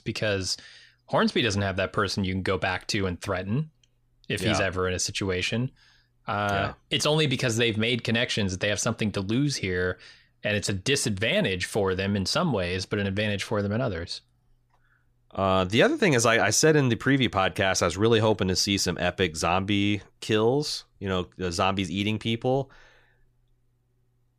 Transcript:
because Hornsby doesn't have that person you can go back to and threaten if yeah. he's ever in a situation. Uh, yeah. it's only because they've made connections that they have something to lose here and it's a disadvantage for them in some ways but an advantage for them in others uh, the other thing is I, I said in the preview podcast i was really hoping to see some epic zombie kills you know zombies eating people